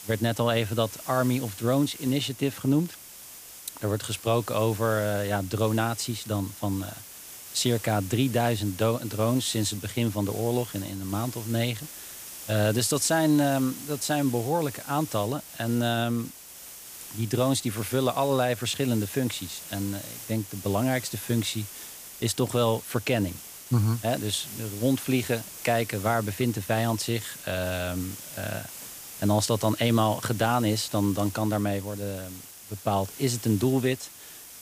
Er werd net al even dat Army of Drones Initiative genoemd. Er wordt gesproken over uh, ja, dronaties dan van... Uh, Circa 3000 do- drones sinds het begin van de oorlog in, in een maand of negen. Uh, dus dat zijn, um, dat zijn behoorlijke aantallen. En um, die drones die vervullen allerlei verschillende functies. En uh, ik denk de belangrijkste functie is toch wel verkenning. Uh-huh. Eh, dus rondvliegen, kijken waar bevindt de vijand zich. Uh, uh, en als dat dan eenmaal gedaan is, dan, dan kan daarmee worden bepaald... is het een doelwit...